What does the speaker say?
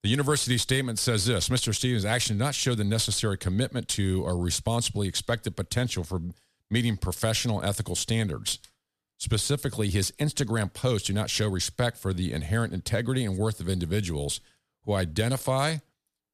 The university statement says this, Mr. Stevens actually did not show the necessary commitment to or responsibly expected potential for meeting professional ethical standards. Specifically, his Instagram posts do not show respect for the inherent integrity and worth of individuals who identify